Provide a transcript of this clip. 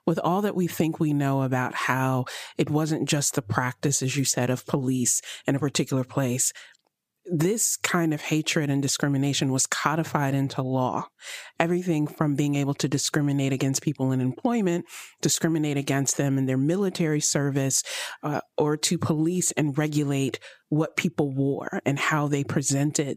with all that we think we know about how it wasn't just the practice as you said of police in a particular place this kind of hatred and discrimination was codified into law. Everything from being able to discriminate against people in employment, discriminate against them in their military service, uh, or to police and regulate what people wore and how they presented